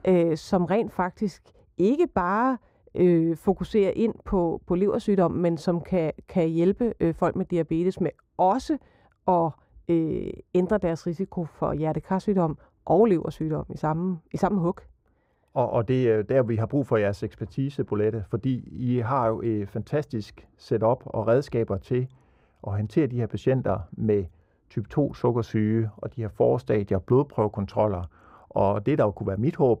som rent faktisk ikke bare fokuserer ind på leversygdom, men som kan hjælpe folk med diabetes med også at ændre deres risiko for hjertekarsygdom og leversygdom i samme, i samme hug. Og, det er der, vi har brug for jeres ekspertise, Bolette, fordi I har jo et fantastisk setup og redskaber til og hanterer de her patienter med type 2 sukkersyge, og de her forestadier og blodprøvekontroller. Og det, der jo kunne være mit